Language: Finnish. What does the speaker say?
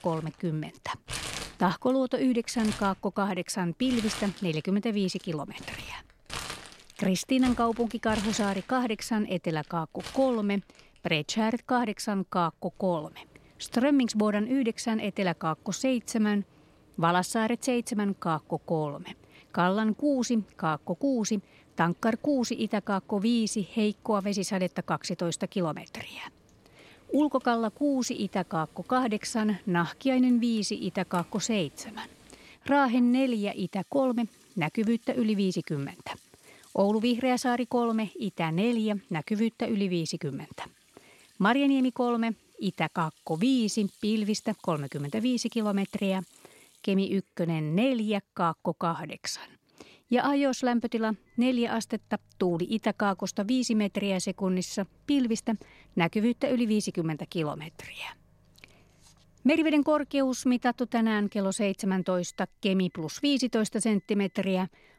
30. Tahkoluoto 9, kaakko 8, pilvistä 45 kilometriä. Kristinan kaupunki Karhusaari 8, Etelä-Kakko 3, Bretshire 8, Kaakko 3, Strömingsboodan 9, Etelä-Kakko 7, Valassaaret 7, Kaakko 3, Kallan 6, Kaakko 6, Tankkar 6, Itä-Kakko 5, Heikkoa vesisadetta 12 km. Ulkokalla 6, Itä-Kakko 8, Nahkiainen 5, Itä-Kakko 7, Raahen 4, Itä-3, Näkyvyyttä yli 50. Oulu saari 3, Itä 4, näkyvyyttä yli 50. Marjaniemi 3, Itä 2, 5, pilvistä 35 kilometriä. Kemi 1, 4, Kaakko 8. Ja ajos lämpötila 4 astetta, tuuli itä 5 metriä sekunnissa, pilvistä näkyvyyttä yli 50 kilometriä. Meriveden korkeus mitattu tänään kello 17, Kemi plus 15 cm,